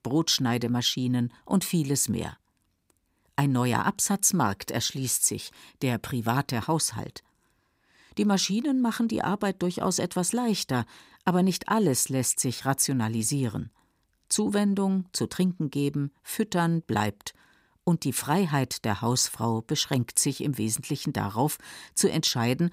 Brotschneidemaschinen und vieles mehr. Ein neuer Absatzmarkt erschließt sich, der private Haushalt. Die Maschinen machen die Arbeit durchaus etwas leichter, aber nicht alles lässt sich rationalisieren. Zuwendung, zu trinken geben, füttern bleibt. Und die Freiheit der Hausfrau beschränkt sich im Wesentlichen darauf, zu entscheiden,